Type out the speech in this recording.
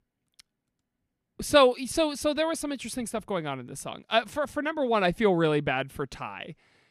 so so so there was some interesting stuff going on in this song. Uh for, for number one, I feel really bad for Ty,